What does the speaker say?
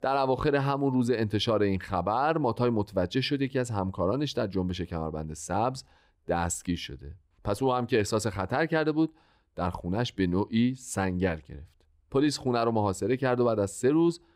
در اواخر همون روز انتشار این خبر ماتای متوجه شد که از همکارانش در جنبش کمربند سبز دستگیر شده پس او هم که احساس خطر کرده بود در خونش به نوعی سنگر گرفت پلیس خونه رو محاصره کرد و بعد از سه روز